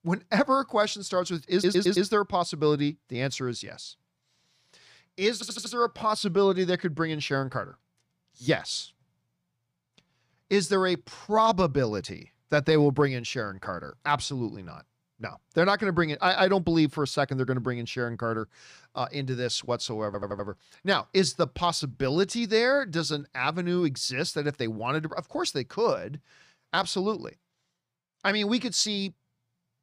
Whenever a question starts with, is there a possibility? The answer is yes. Is there a possibility they could bring in Sharon Carter? Yes. Is there a probability that they will bring in Sharon Carter? Absolutely not. No, they're not going to bring in. I, I don't believe for a second they're going to bring in Sharon Carter uh, into this whatsoever. Now, is the possibility there? Does an avenue exist that if they wanted to? Of course they could. Absolutely. I mean, we could see